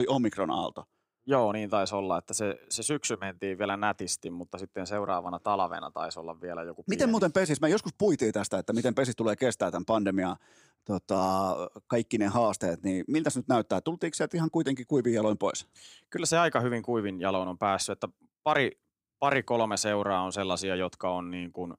Omikron aalto. Joo, niin taisi olla, että se, se, syksy mentiin vielä nätisti, mutta sitten seuraavana talvena taisi olla vielä joku pieni. Miten muuten pesis? Mä joskus puitiin tästä, että miten pesis tulee kestää tämän pandemian tota, kaikki ne haasteet, niin miltä se nyt näyttää? Tultiiko se ihan kuitenkin kuivin jaloin pois? Kyllä se aika hyvin kuivin jaloin on päässyt, että pari, Pari kolme seuraa on sellaisia, jotka on niin kuin,